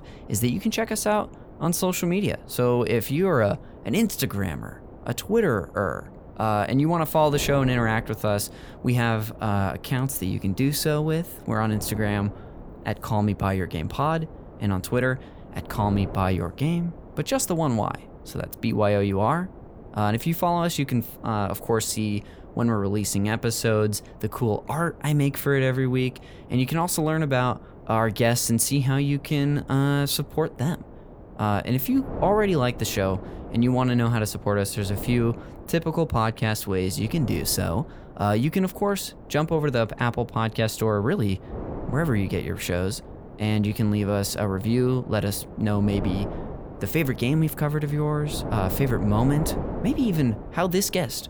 is that you can check us out on social media. So if you're a an Instagrammer, a Twitterer, uh, and you want to follow the show and interact with us, we have uh, accounts that you can do so with. We're on Instagram at Call Me By Your Game Pod and on Twitter at Call Me By Your Game, but just the one Y. So that's B Y O U uh, R. And if you follow us, you can uh, of course see when we're releasing episodes, the cool art I make for it every week, and you can also learn about our guests and see how you can uh, support them. Uh, and if you already like the show and you want to know how to support us, there's a few typical podcast ways you can do so. Uh, you can, of course, jump over to the Apple Podcast Store, really wherever you get your shows, and you can leave us a review. Let us know maybe the favorite game we've covered of yours, uh, favorite moment, maybe even how this guest